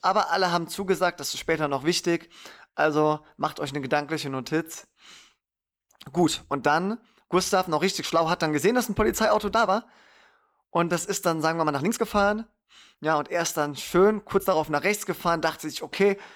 Aber alle haben zugesagt, das ist später noch wichtig, also macht euch eine gedankliche Notiz. Gut, und dann, Gustav, noch richtig schlau, hat dann gesehen, dass ein Polizeiauto da war. Und das ist dann, sagen wir mal, nach links gefahren. Ja, und er ist dann schön kurz darauf nach rechts gefahren, dachte sich, okay,